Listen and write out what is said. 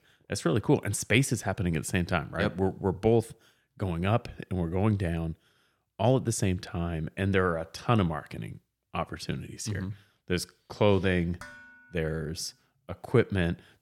that's really cool and space is happening at the same time right yep. we're we're both going up and we're going down all at the same time and there are a ton of marketing opportunities here mm-hmm. there's clothing there's equipment